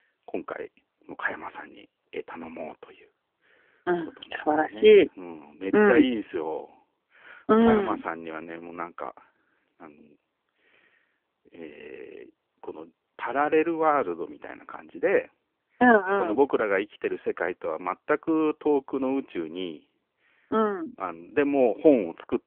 今回もカヤマさんにえ頼もうということになっね、うん。素晴らしい。うん、めっちゃいいですよ。カヤマさんにはね、もうなんか、うん、あの、えー、このパラレルワールドみたいな感じで、うんうん、この僕らが生きてる世界とは全く遠くの宇宙に、うん、あでも本を作